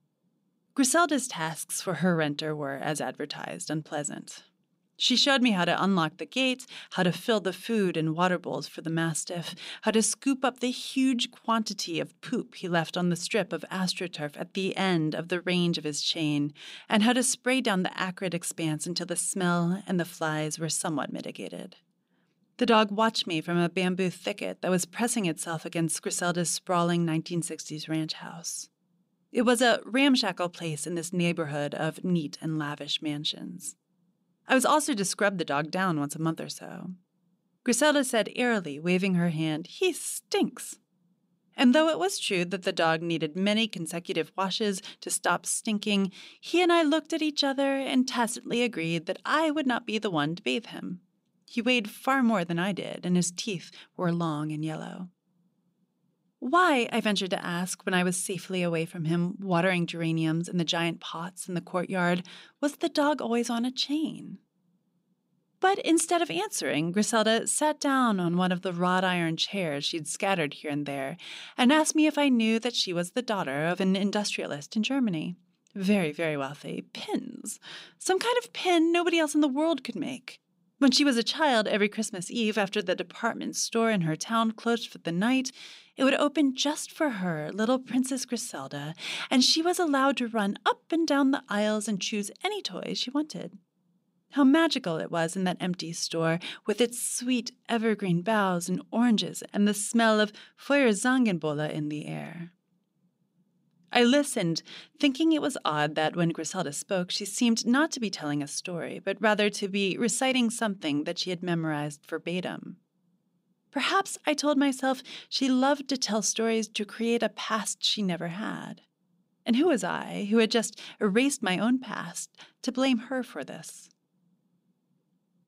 Griselda's tasks for her renter were, as advertised, unpleasant she showed me how to unlock the gates how to fill the food and water bowls for the mastiff how to scoop up the huge quantity of poop he left on the strip of astroturf at the end of the range of his chain and how to spray down the acrid expanse until the smell and the flies were somewhat mitigated. the dog watched me from a bamboo thicket that was pressing itself against griselda's sprawling nineteen sixties ranch house it was a ramshackle place in this neighborhood of neat and lavish mansions i was also to scrub the dog down once a month or so. griselda said airily waving her hand he stinks and though it was true that the dog needed many consecutive washes to stop stinking he and i looked at each other and tacitly agreed that i would not be the one to bathe him he weighed far more than i did and his teeth were long and yellow. Why, I ventured to ask when I was safely away from him, watering geraniums in the giant pots in the courtyard, was the dog always on a chain? But instead of answering, Griselda sat down on one of the wrought iron chairs she'd scattered here and there and asked me if I knew that she was the daughter of an industrialist in Germany. Very, very wealthy. Pins. Some kind of pin nobody else in the world could make when she was a child every christmas eve after the department store in her town closed for the night it would open just for her little princess griselda and she was allowed to run up and down the aisles and choose any toys she wanted how magical it was in that empty store with its sweet evergreen boughs and oranges and the smell of feuerzangenbowle in the air I listened, thinking it was odd that when Griselda spoke, she seemed not to be telling a story, but rather to be reciting something that she had memorized verbatim. Perhaps I told myself she loved to tell stories to create a past she never had. And who was I, who had just erased my own past, to blame her for this?